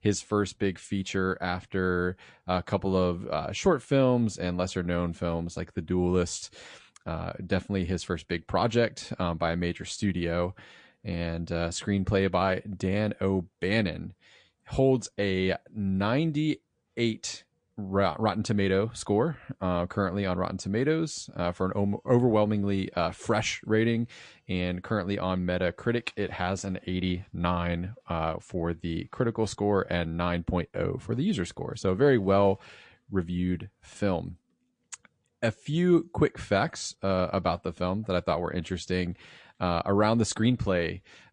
his first big feature after a couple of uh, short films and lesser-known films like *The Duelist*. Uh, definitely his first big project um, by a major studio, and uh, screenplay by Dan O'Bannon it holds a 98. Rotten Tomato score uh, currently on Rotten Tomatoes uh, for an overwhelmingly uh, fresh rating. And currently on Metacritic, it has an 89 uh, for the critical score and 9.0 for the user score. So, very well reviewed film. A few quick facts uh, about the film that I thought were interesting. Uh, around the screenplay